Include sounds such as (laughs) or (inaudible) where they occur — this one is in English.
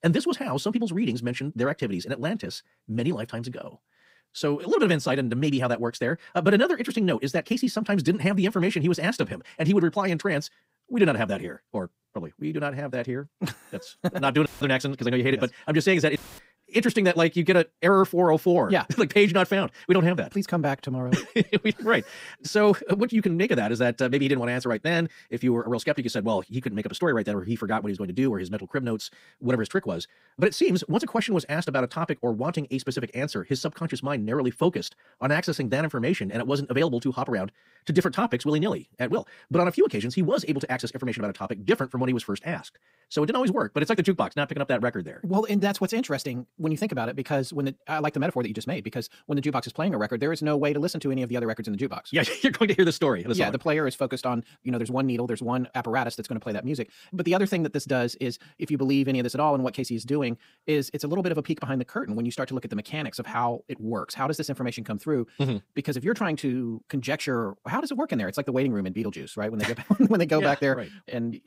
And this was how some people's readings mentioned their activities in Atlantis many lifetimes ago so a little bit of insight into maybe how that works there uh, but another interesting note is that casey sometimes didn't have the information he was asked of him and he would reply in trance we do not have that here or probably we do not have that here that's (laughs) I'm not doing southern accent because i know you hate it yes. but i'm just saying is that it's interesting that like you get a error 404 yeah (laughs) like page not found we don't have that please come back tomorrow (laughs) we, right (laughs) So, what you can make of that is that uh, maybe he didn't want to answer right then. If you were a real skeptic, you said, well, he couldn't make up a story right then, or he forgot what he was going to do, or his mental crib notes, whatever his trick was. But it seems once a question was asked about a topic or wanting a specific answer, his subconscious mind narrowly focused on accessing that information, and it wasn't available to hop around to different topics willy nilly. At will. But on a few occasions, he was able to access information about a topic different from what he was first asked. So it didn't always work, but it's like the jukebox, not picking up that record there. Well, and that's what's interesting when you think about it, because when the, I like the metaphor that you just made, because when the jukebox is playing a record, there is no way to listen to any of the other records in the jukebox. Yeah, you're going to hear this story. This yeah, song. the player is focused on, you know, there's one needle, there's one apparatus that's going to play that music. But the other thing that this does is, if you believe any of this at all and what Casey is doing is it's a little bit of a peek behind the curtain when you start to look at the mechanics of how it works how does this information come through mm-hmm. because if you're trying to conjecture how does it work in there it's like the waiting room in beetlejuice right when they get back, (laughs) when they go yeah, back there right. and